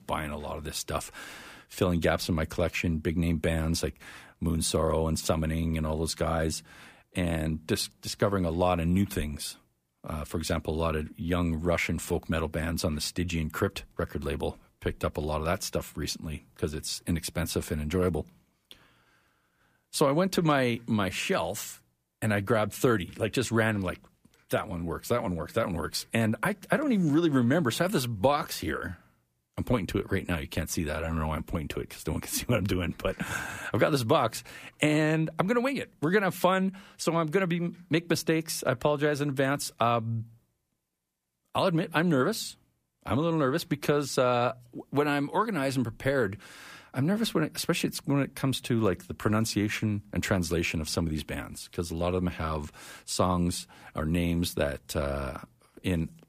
buying a lot of this stuff, filling gaps in my collection. Big name bands like Moon Sorrow and Summoning, and all those guys, and dis- discovering a lot of new things. Uh, for example, a lot of young Russian folk metal bands on the Stygian Crypt record label picked up a lot of that stuff recently because it's inexpensive and enjoyable. So I went to my, my shelf and I grabbed thirty, like just random, like. That one works. That one works. That one works. And I, I, don't even really remember. So I have this box here. I'm pointing to it right now. You can't see that. I don't know why I'm pointing to it because no one can see what I'm doing. But I've got this box, and I'm going to wing it. We're going to have fun. So I'm going to be make mistakes. I apologize in advance. Um, I'll admit I'm nervous. I'm a little nervous because uh, when I'm organized and prepared i'm nervous when it, especially it's when it comes to like the pronunciation and translation of some of these bands because a lot of them have songs or names that uh, in